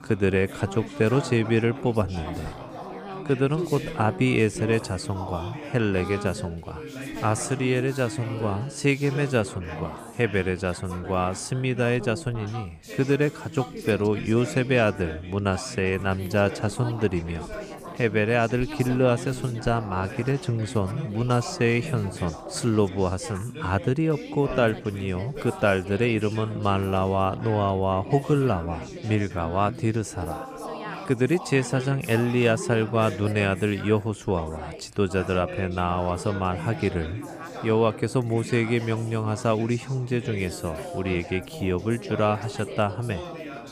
그들의 가족대로 제비를 뽑았는데. 그들은 곧 아비 에셀의 자손과 헬렉의 자손과 아스리엘의 자손과 세겜의 자손과 헤벨의 자손과 스미다의 자손이니 그들의 가족대로 요셉의 아들 문하세의 남자 자손들이며 헤벨의 아들 길르앗의 손자 마길의 증손 문하세의 현손 슬로부앗은 아들이 없고 딸 뿐이요 그 딸들의 이름은 말라와 노아와 호글라와 밀가와 디르사라. 그들이 제사장 엘리야 살과 눈의 아들 여호수아와 지도자들 앞에 나와서 말하기를 여호와께서 모세에게 명령하사 우리 형제 중에서 우리에게 기업을 주라 하셨다 하에